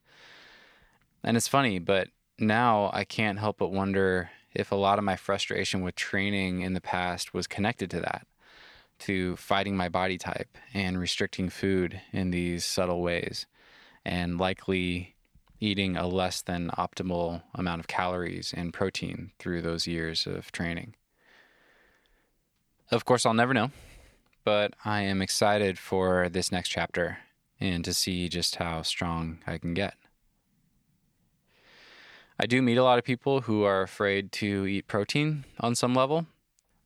And it's funny, but now I can't help but wonder. If a lot of my frustration with training in the past was connected to that, to fighting my body type and restricting food in these subtle ways, and likely eating a less than optimal amount of calories and protein through those years of training. Of course, I'll never know, but I am excited for this next chapter and to see just how strong I can get i do meet a lot of people who are afraid to eat protein on some level,